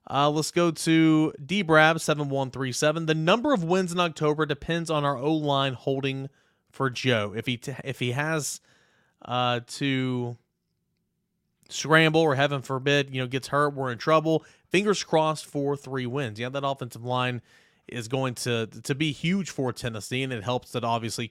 Uh, let's go to D Brab 7137. The number of wins in October depends on our O line holding for Joe. If he, t- if he has uh, to. Scramble, or heaven forbid, you know, gets hurt, we're in trouble. Fingers crossed for three wins. Yeah, that offensive line is going to to be huge for Tennessee, and it helps that obviously